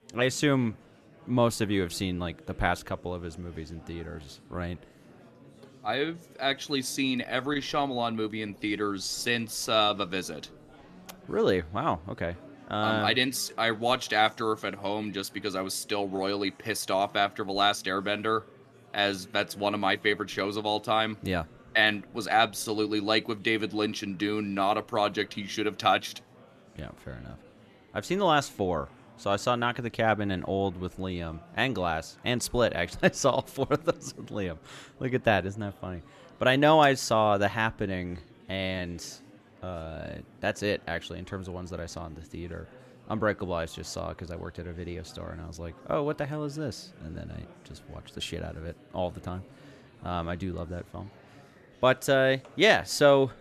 I assume. Most of you have seen like the past couple of his movies in theaters, right? I've actually seen every Shyamalan movie in theaters since uh, *The Visit*. Really? Wow. Okay. Uh... Um, I didn't. I watched *After* Earth at home just because I was still royally pissed off after *The Last Airbender*, as that's one of my favorite shows of all time. Yeah. And was absolutely like with David Lynch and *Dune*—not a project he should have touched. Yeah. Fair enough. I've seen the last four. So I saw Knock at the Cabin and Old with Liam and Glass and Split. Actually, I saw four of those with Liam. Look at that! Isn't that funny? But I know I saw The Happening and uh, that's it actually in terms of ones that I saw in the theater. Unbreakable I just saw because I worked at a video store and I was like, "Oh, what the hell is this?" And then I just watched the shit out of it all the time. Um, I do love that film. But uh, yeah, so